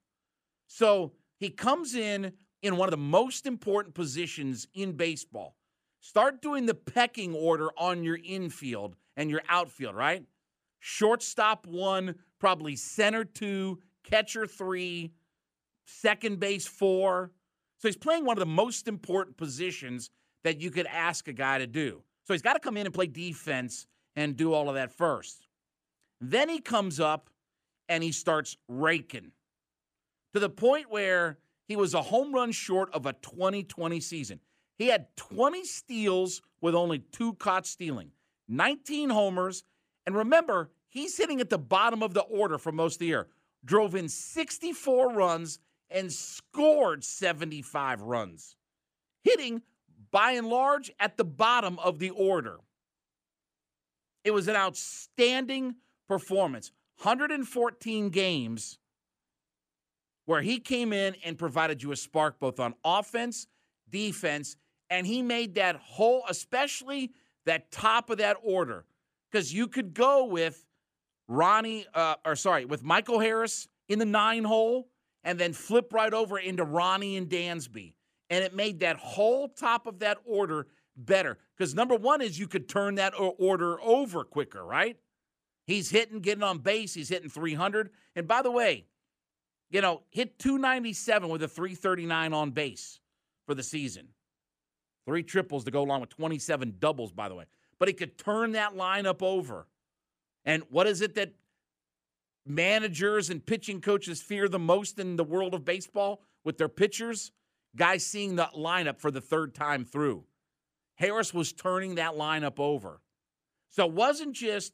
So he comes in in one of the most important positions in baseball. Start doing the pecking order on your infield. And your outfield, right? Shortstop one, probably center two, catcher three, second base four. So he's playing one of the most important positions that you could ask a guy to do. So he's got to come in and play defense and do all of that first. Then he comes up and he starts raking to the point where he was a home run short of a 2020 season. He had 20 steals with only two caught stealing. 19 homers and remember he's hitting at the bottom of the order for most of the year. Drove in 64 runs and scored 75 runs. Hitting by and large at the bottom of the order. It was an outstanding performance. 114 games where he came in and provided you a spark both on offense, defense, and he made that whole especially that top of that order, because you could go with Ronnie, uh, or sorry, with Michael Harris in the nine hole and then flip right over into Ronnie and Dansby. And it made that whole top of that order better. Because number one is you could turn that order over quicker, right? He's hitting, getting on base. He's hitting 300. And by the way, you know, hit 297 with a 339 on base for the season three triples to go along with 27 doubles by the way but he could turn that lineup over. And what is it that managers and pitching coaches fear the most in the world of baseball with their pitchers? Guys seeing that lineup for the third time through. Harris was turning that lineup over. So it wasn't just